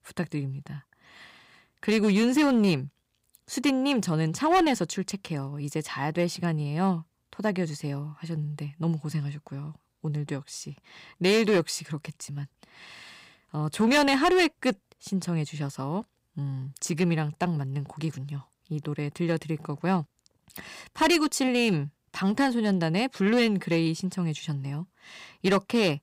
부탁드립니다. 그리고 윤세호님, 수디님, 저는 창원에서 출첵해요. 이제 자야 될 시간이에요. 토닥여 주세요. 하셨는데 너무 고생하셨고요. 오늘도 역시, 내일도 역시 그렇겠지만, 어, 종연의 하루의 끝 신청해 주셔서, 음, 지금이랑 딱 맞는 곡이군요. 이 노래 들려드릴 거고요. 8297님, 방탄소년단의 블루앤 그레이 신청해 주셨네요. 이렇게